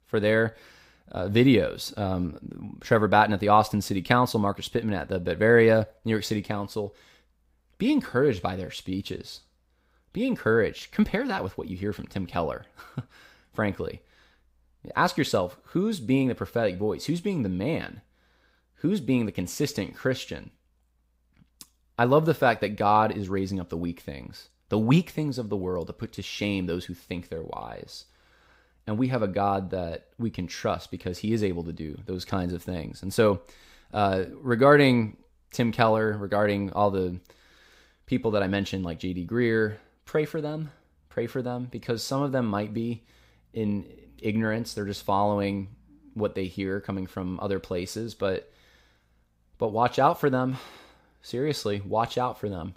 for their uh, videos. Um, Trevor Batten at the Austin City Council, Marcus Pittman at the Bavaria, New York City Council. Be encouraged by their speeches. Be encouraged. Compare that with what you hear from Tim Keller, frankly. Ask yourself who's being the prophetic voice? Who's being the man? Who's being the consistent Christian? I love the fact that God is raising up the weak things the weak things of the world to put to shame those who think they're wise and we have a god that we can trust because he is able to do those kinds of things and so uh, regarding tim keller regarding all the people that i mentioned like jd greer pray for them pray for them because some of them might be in ignorance they're just following what they hear coming from other places but but watch out for them seriously watch out for them